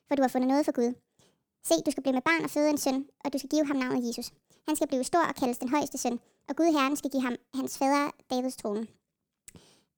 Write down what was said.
for du har fundet noget for Gud. Se, du skal blive med barn og føde en søn, og du skal give ham navnet Jesus. Han skal blive stor og kaldes den højeste søn, og Gud Herren skal give ham hans fædre Davids tronen.